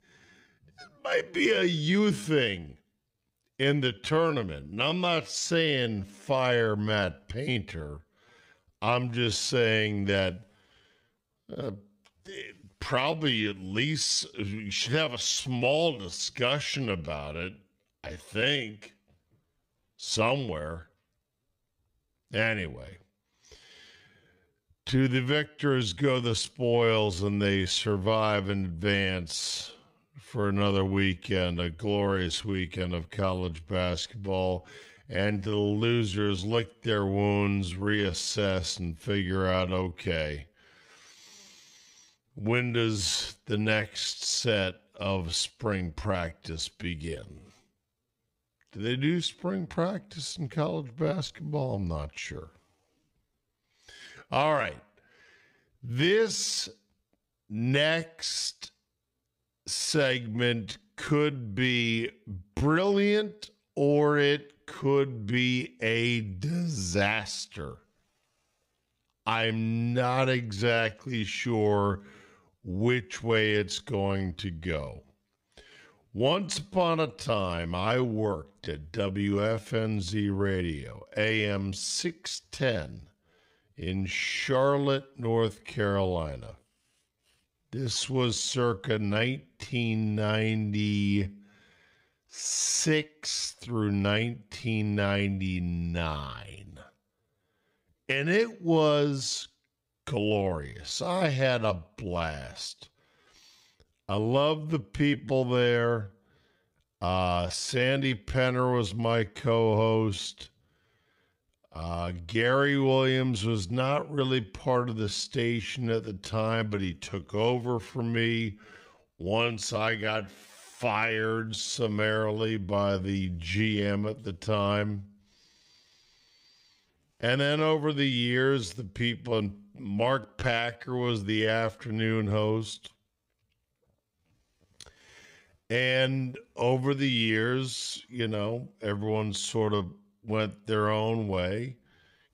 it might be a you thing in the tournament, and I'm not saying fire Matt Painter. I'm just saying that uh, probably at least we should have a small discussion about it. I think somewhere. Anyway, to the victors go the spoils and they survive in advance for another weekend, a glorious weekend of college basketball. And to the losers, lick their wounds, reassess, and figure out okay, when does the next set of spring practice begin? Do they do spring practice in college basketball? I'm not sure. All right. This next segment could be brilliant or it could be a disaster. I'm not exactly sure. Which way it's going to go? Once upon a time, I worked at WFNZ Radio, AM six ten, in Charlotte, North Carolina. This was circa nineteen ninety six through nineteen ninety nine, and it was glorious. I had a blast. I loved the people there. Uh, Sandy Penner was my co-host. Uh, Gary Williams was not really part of the station at the time, but he took over for me. Once I got fired summarily by the GM at the time, and then over the years, the people Mark Packer was the afternoon host, and over the years, you know, everyone sort of went their own way.